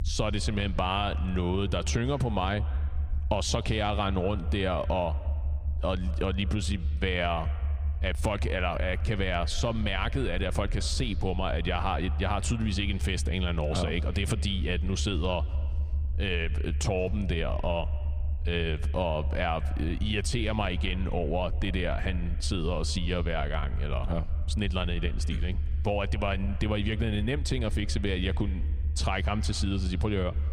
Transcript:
så er det simpelthen bare noget, der tynger på mig. Og så kan jeg rende rundt der og, og, og lige pludselig være at folk eller, at kan være så mærket af det, at folk kan se på mig, at jeg har, jeg har tydeligvis ikke en fest af en eller anden årsag, ja. ikke? Og det er fordi, at nu sidder øh, Torben der og, øh, og er, øh, irriterer mig igen over det der, han sidder og siger hver gang, eller ja. sådan et eller andet i den stil, ikke? Hvor at det, var en, det var i virkeligheden en nem ting at fikse ved, at jeg kunne trække ham til side og sige, prøv lige at høre.